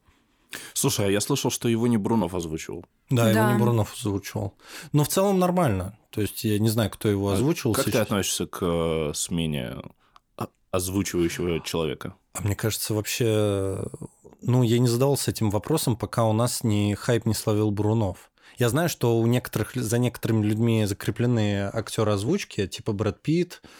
Слушай, а я слышал, что его не Брунов озвучил. Да, да, его не Брунов озвучил. Но в целом нормально. То есть я не знаю, кто его озвучил. А сейчас. Как ты относишься к смене озвучивающего человека. А мне кажется, вообще... Ну, я не задавался этим вопросом, пока у нас не хайп не словил Бурунов. Я знаю, что у некоторых, за некоторыми людьми закреплены актеры озвучки, типа Брэд Пит,